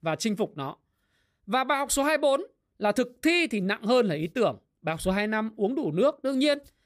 và chinh phục nó. Và bài học số 24 là thực thi thì nặng hơn là ý tưởng. Bài học số 25 uống đủ nước đương nhiên